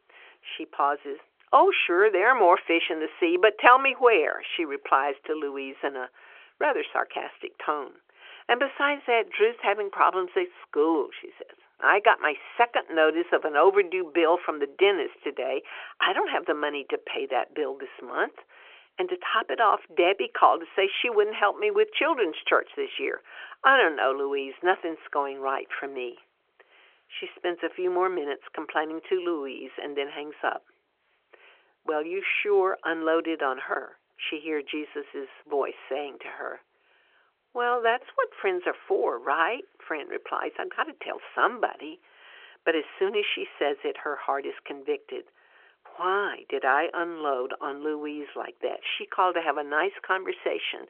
she pauses. Oh, sure, there are more fish in the sea, but tell me where," she replies to Louise in a rather sarcastic tone. "And besides that, Drew's having problems at school," she says. "I got my second notice of an overdue bill from the dentist today. I don't have the money to pay that bill this month. And to top it off, Debbie called to say she wouldn't help me with children's church this year. I don't know, Louise. Nothing's going right for me." She spends a few more minutes complaining to Louise and then hangs up. Well, you sure unloaded on her, she hears Jesus' voice saying to her. Well, that's what friends are for, right? Fran replies. I've got to tell somebody. But as soon as she says it, her heart is convicted. Why did I unload on Louise like that? She called to have a nice conversation.